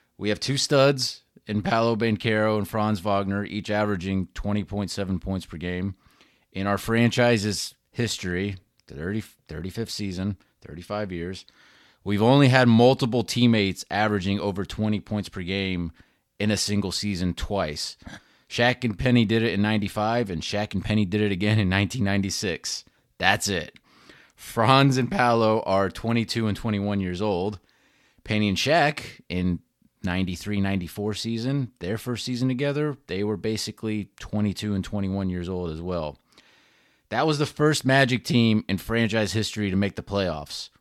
we have two studs in Paolo Bancaro and Franz Wagner, each averaging 20.7 points per game. In our franchise's history, the 35th season, 35 years, we've only had multiple teammates averaging over 20 points per game in a single season twice. Shaq and Penny did it in 95, and Shaq and Penny did it again in 1996. That's it. Franz and Paolo are 22 and 21 years old. Penny and Shaq, in 93 94 season, their first season together, they were basically 22 and 21 years old as well. That was the first Magic team in franchise history to make the playoffs.